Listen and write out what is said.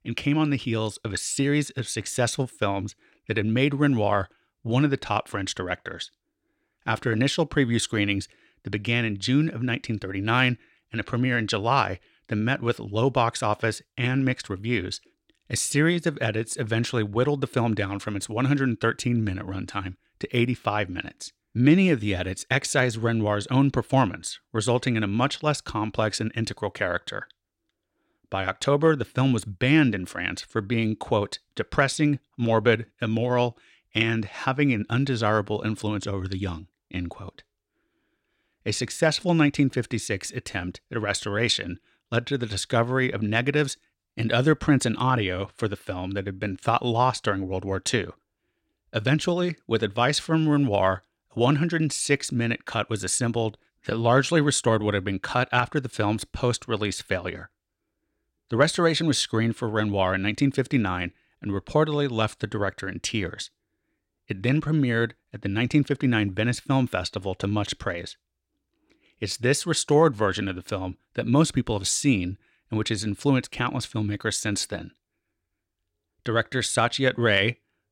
And came on the heels of a series of successful films that had made Renoir one of the top French directors. After initial preview screenings that began in June of 1939 and a premiere in July that met with low box office and mixed reviews, a series of edits eventually whittled the film down from its 113 minute runtime to 85 minutes. Many of the edits excised Renoir's own performance, resulting in a much less complex and integral character. By October, the film was banned in France for being, quote, depressing, morbid, immoral, and having an undesirable influence over the young, end quote. A successful 1956 attempt at restoration led to the discovery of negatives and other prints and audio for the film that had been thought lost during World War II. Eventually, with advice from Renoir, a 106 minute cut was assembled that largely restored what had been cut after the film's post release failure. The Restoration was screened for Renoir in 1959 and reportedly left the director in tears. It then premiered at the 1959 Venice Film Festival to much praise. It's this restored version of the film that most people have seen and which has influenced countless filmmakers since then. Director Satyajit Ray,